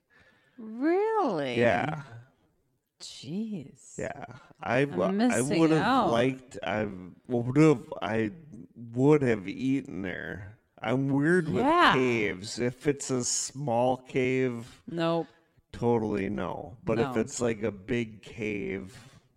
Really? Yeah. Jeez! Yeah, I'm I would have liked. Would've, I would have. I would have eaten there. I'm weird yeah. with caves. If it's a small cave, nope, totally no. But no. if it's like a big cave,